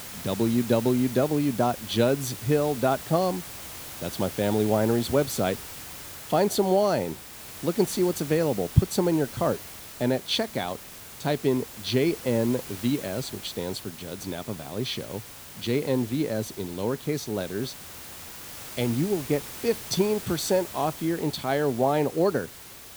www.judshill.com that's my family winery's website find some wine look and see what's available put some in your cart and at checkout, type in JNVS, which stands for Judd's Napa Valley Show, JNVS in lowercase letters, and you will get 15% off your entire wine order.